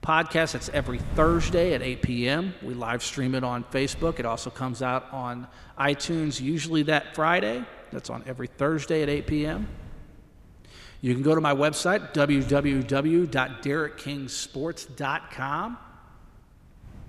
podcast it's every thursday at 8 p.m we live stream it on facebook it also comes out on itunes usually that friday that's on every thursday at 8 p.m you can go to my website www.derrickkingsports.com